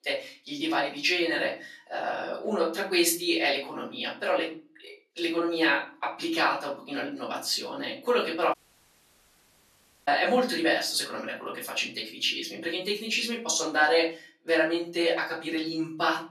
il divario di genere, uh, uno tra questi è l'economia, però le- l'economia applicata un pochino all'innovazione. Quello che però è molto diverso secondo me da quello che faccio in tecnicismi, perché in tecnicismi posso andare veramente a capire